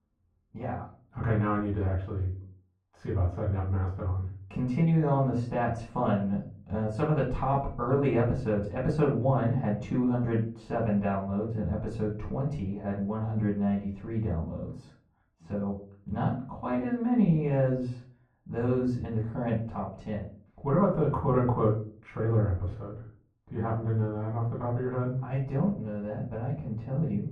yeah. Okay, now I need to actually see about setting up Mastodon. Continuing on the stats, fun. Uh, some of the top early episodes, episode one had 207 downloads, and episode 20 had 193 downloads. So, not quite as many as those in the current top 10. What about the quote unquote trailer episode? Do you happen to know that off the top of your head? I don't know that, but I can tell you.